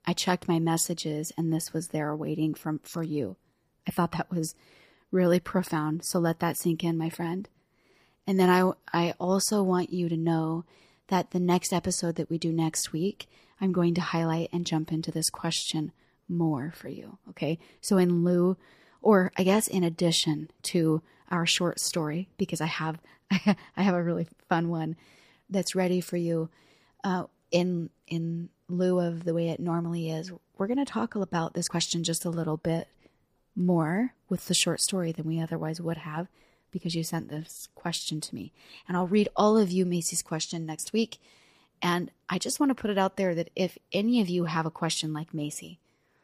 I checked my messages and this was there waiting from, for you. I thought that was really profound so let that sink in my friend and then i i also want you to know that the next episode that we do next week i'm going to highlight and jump into this question more for you okay so in lieu or i guess in addition to our short story because i have i have a really fun one that's ready for you uh in in lieu of the way it normally is we're going to talk about this question just a little bit more with the short story than we otherwise would have because you sent this question to me and i'll read all of you macy's question next week and i just want to put it out there that if any of you have a question like macy